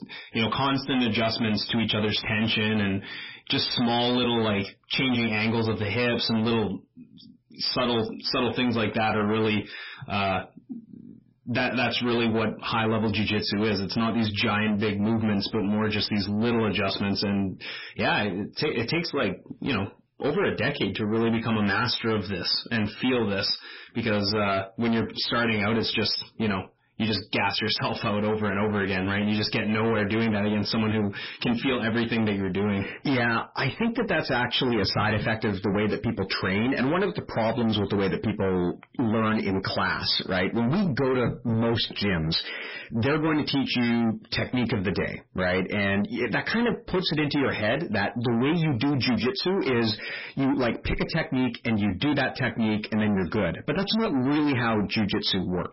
you know constant adjustments to each other's tension, and just small little like changing angles of the hips and little subtle subtle things like that are really. Uh, that, that's really what high level jujitsu is. It's not these giant big movements, but more just these little adjustments. And yeah, it, t- it takes like, you know, over a decade to really become a master of this and feel this because, uh, when you're starting out, it's just, you know. You just gas yourself out over and over again, right? You just get nowhere doing that against someone who can feel everything that you're doing. Yeah, I think that that's actually a side effect of the way that people train. And one of the problems with the way that people learn in class, right? When we go to most gyms, they're going to teach you technique of the day, right? And that kind of puts it into your head that the way you do jujitsu is you like pick a technique and you do that technique and then you're good. But that's not really how jujitsu